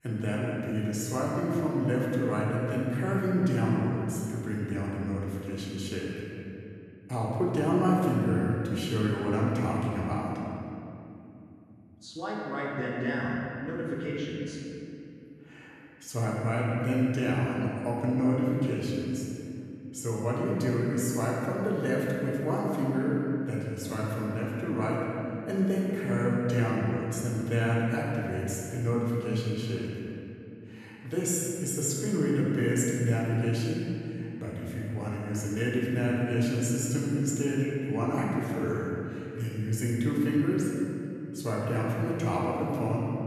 and that would be the swiping from left to right and then curving downwards to bring down the notification shade. I'll put down my finger to show you what I'm talking about. Swipe right then down, notifications. Swipe right then down, open notifications. So, what you do is swipe from the left with one finger that you swipe from left to right and then curve downwards, and that activates the notification shade. This is a screen reader based navigation, but if you want to use a native navigation system instead, the one I prefer, then using two fingers swipe down from the top of the phone